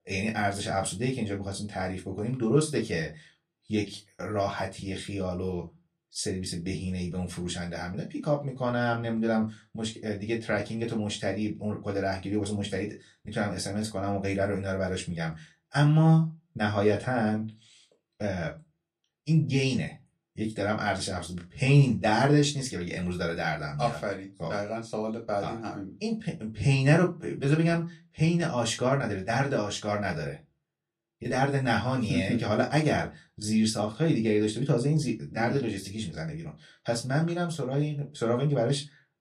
ا... یعنی ارزش ای که اینجا میخواستیم تعریف بکنیم درسته که یک راحتی خیال و سرویس بهینه ای به اون فروشنده هم میدم. پیک پیکاپ میکنم نمیدونم مشک... دیگه ترکینگ تو مشتری کد راهگیری واسه مشتری میتونم اس کنم و غیره رو اینا رو براش میگم اما نهایتا اه... این گینه یک دارم ارزش افزوده پین دردش نیست که بگه امروز داره دردم میاد آفرین دقیقاً سوال بعدین این, این پ... پینه رو بذار بگم پین آشکار نداره درد آشکار نداره یه درد نهانیه که حالا اگر زیرساختهای های دیگری داشته باشه تازه این زی... درد لوجستیکیش میزنه بیرون پس من میرم سراغ, سراغ این که براش